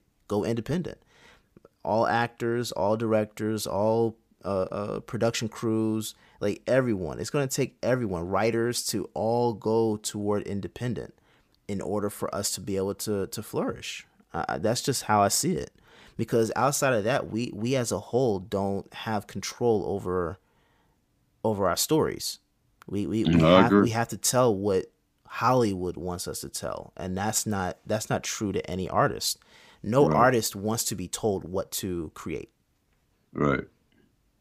go independent all actors, all directors, all uh, uh, production crews, like everyone it's going to take everyone writers to all go toward independent in order for us to be able to to flourish. Uh, that's just how I see it because outside of that we, we as a whole don't have control over, over our stories. We we no, we, I have, agree. we have to tell what Hollywood wants us to tell and that's not that's not true to any artist. No right. artist wants to be told what to create. Right.